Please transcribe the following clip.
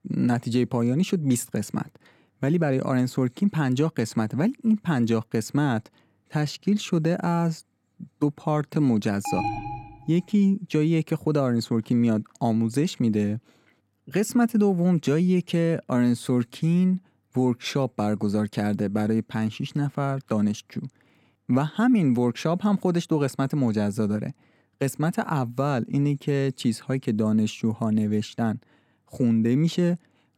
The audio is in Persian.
نتیجه پایانی شد 20 قسمت ولی برای آرنسورکین 50 قسمت. ولی این 50 قسمت تشکیل شده از دو پارت مجزا یکی جاییه که خود آرنسورکین میاد آموزش میده قسمت دوم جاییه که آرنسورکین ورکشاپ برگزار کرده برای پش نفر دانشجو و همین ورکشاپ هم خودش دو قسمت مجزا داره قسمت اول اینه که چیزهایی که دانشجوها نوشتن خونده میشه